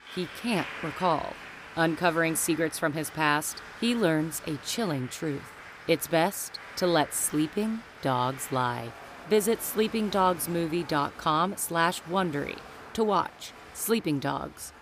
he can't recall. Uncovering secrets from his past, he learns a chilling truth. It's best to let sleeping dogs lie. Visit sleepingdogsmovie.com slash wondery to watch. Sleeping Dogs.